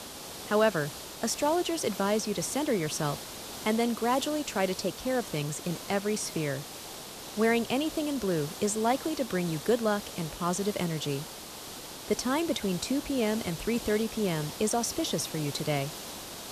However, astrologers advise you to center yourself and then gradually try to take care of things in every sphere. Wearing anything in blue is likely to bring you good luck and positive energy. The time between 2 p.m. and 3:30 p.m. is auspicious for you today.